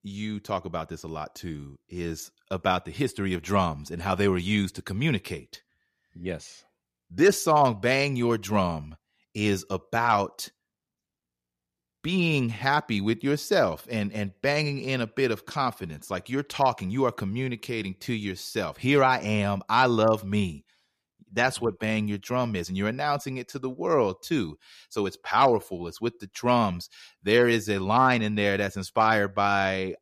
you talk about this a lot too is about the history of drums and how they were used to communicate yes this song bang your drum is about being happy with yourself and and banging in a bit of confidence like you're talking you are communicating to yourself here i am i love me that's what bang your drum is and you're announcing it to the world too so it's powerful it's with the drums there is a line in there that's inspired by